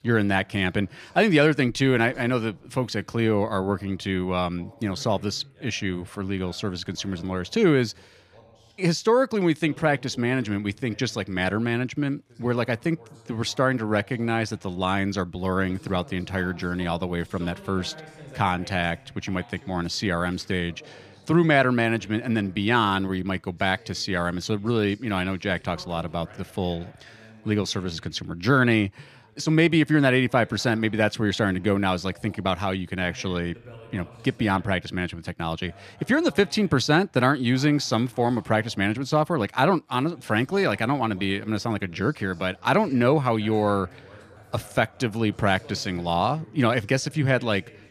you're in that camp and i think the other thing too and i, I know the folks at clio are working to um, you know solve this issue for legal service consumers and lawyers too is historically when we think practice management we think just like matter management where like i think we're starting to recognize that the lines are blurring throughout the entire journey all the way from that first contact which you might think more on a crm stage through matter management and then beyond where you might go back to crm and so really you know i know jack talks a lot about the full legal services consumer journey so maybe if you're in that 85% maybe that's where you're starting to go now is like thinking about how you can actually you know get beyond practice management technology if you're in the 15% that aren't using some form of practice management software like i don't honestly frankly like i don't want to be i'm gonna sound like a jerk here but i don't know how you're effectively practicing law you know i guess if you had like